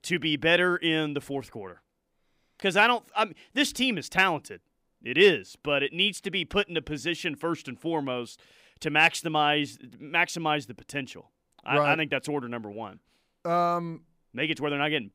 to be better in the fourth quarter. Because I don't, I mean, this team is talented, it is, but it needs to be put in a position first and foremost to maximize maximize the potential. Right. I, I think that's order number one. Um. Make it to where they're not getting